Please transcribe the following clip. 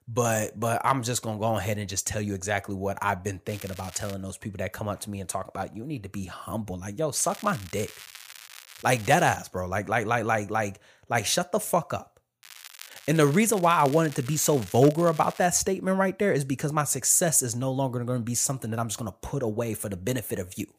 but but I'm just gonna go ahead and just tell you exactly what I've been thinking about telling those people that come up to me and talk about you need to be humble. Like, yo, suck my dick. Like deadass, bro. Like, like, like, like, like, like shut the fuck up and the reason why i wanted to be so vulgar about that statement right there is because my success is no longer going to be something that i'm just going to put away for the benefit of you